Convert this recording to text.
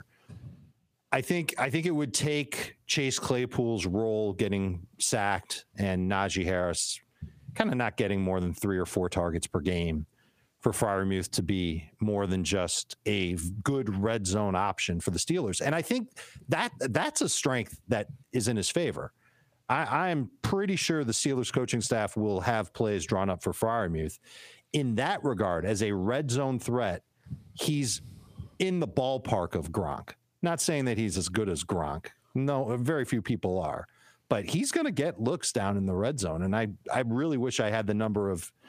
i think i think it would take chase claypool's role getting sacked and Najee harris kind of not getting more than three or four targets per game for Muth to be more than just a good red zone option for the Steelers. And I think that that's a strength that is in his favor. I am pretty sure the Steelers coaching staff will have plays drawn up for Muth in that regard as a red zone threat. He's in the ballpark of Gronk. Not saying that he's as good as Gronk. No, very few people are. But he's going to get looks down in the red zone and I I really wish I had the number of